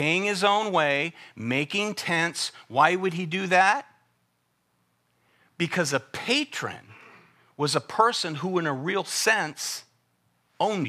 his own way, making tents. Why would he do that? Because a patron was a person who in a real sense owned